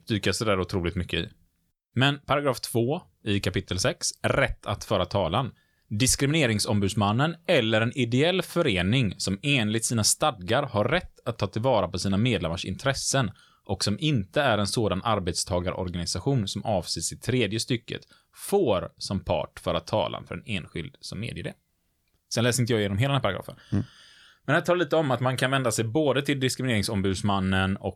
så där otroligt mycket i. Men paragraf 2 i kapitel 6, Rätt att föra talan. Diskrimineringsombudsmannen eller en ideell förening som enligt sina stadgar har rätt att ta tillvara på sina medlemmars intressen och som inte är en sådan arbetstagarorganisation som avses i tredje stycket får som part föra talan för en enskild som medger det. Sen läser inte jag igenom hela den här paragrafen. Mm. Men det här talar lite om att man kan vända sig både till diskrimineringsombudsmannen